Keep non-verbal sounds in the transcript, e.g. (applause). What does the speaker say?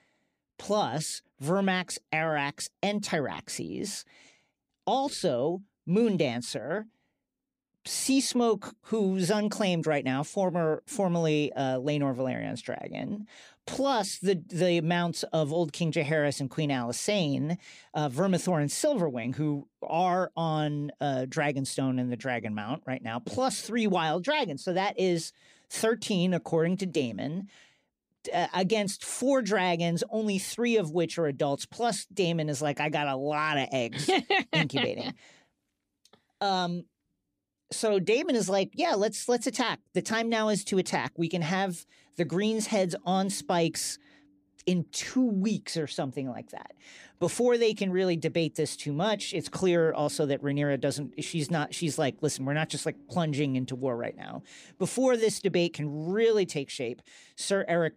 plus vermax arax and tyraxes also moondancer Sea Smoke, who's unclaimed right now, former, formerly, uh, Lainor Valerian's dragon, plus the the mounts of Old King Jaharis and Queen Alysanne, uh Vermithor and Silverwing, who are on uh, Dragonstone and the Dragon Mount right now, plus three wild dragons. So that is thirteen, according to Damon, uh, against four dragons, only three of which are adults. Plus Damon is like, I got a lot of eggs incubating. (laughs) um so damon is like yeah let's let's attack the time now is to attack we can have the greens heads on spikes in two weeks or something like that before they can really debate this too much it's clear also that Rhaenyra doesn't she's not she's like listen we're not just like plunging into war right now before this debate can really take shape sir eric